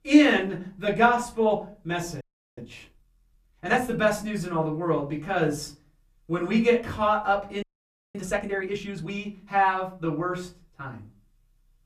in the gospel message. And that's the best news in all the world because. When we get caught up into secondary issues, we have the worst time.